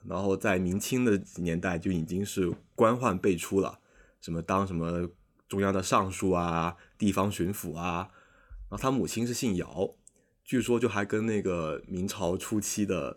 然后在明清的几年代就已经是官宦辈出了，什么当什么中央的尚书啊，地方巡抚啊。然后他母亲是姓姚，据说就还跟那个明朝初期的